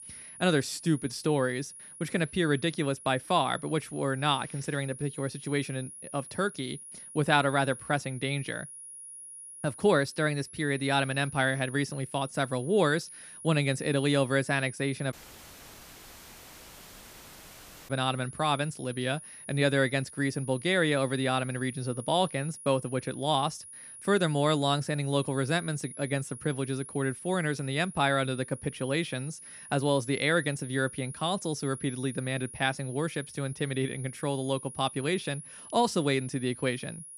And other stupid stories, which can appear ridiculous by far, but which were not, considering the particular situation in, of Turkey, without a rather pressing danger. Of course, during this period, the Ottoman Empire had recently fought several wars, one against Italy over its annexation of an Ottoman province, Libya, and the other against Greece and Bulgaria over the Ottoman regions of the Balkans, both of which it lost. Furthermore, long standing local resentments against the privileges accorded foreigners in the empire under the capitulations, as well as the arrogance of European consuls who repeatedly demanded passing warships to intimidate and control the local population, also weighed into the equation.